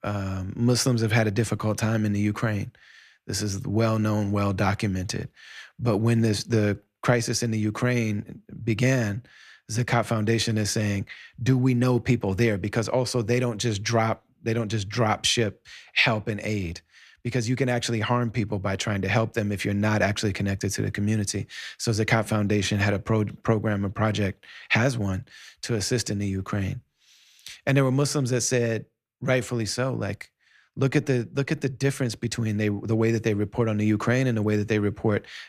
um, Muslims have had a difficult time in the Ukraine. This is well known, well documented. But when this, the crisis in the Ukraine began, Zakat Foundation is saying, "Do we know people there? Because also they don't just drop—they don't just drop ship help and aid. Because you can actually harm people by trying to help them if you're not actually connected to the community. So Zakat Foundation had a pro- program, a project, has one to assist in the Ukraine, and there were Muslims that said. Rightfully so like look at the look at the difference between they, the way that they report on the Ukraine and the way that they report